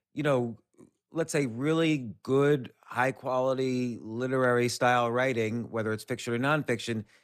you know. Let's say really good, high quality literary style writing, whether it's fiction or nonfiction,